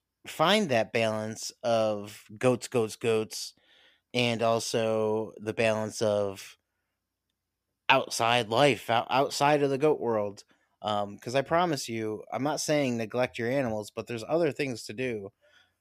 find that balance of goats, goats, goats, and also the balance of outside life, outside of the goat world um cuz i promise you i'm not saying neglect your animals but there's other things to do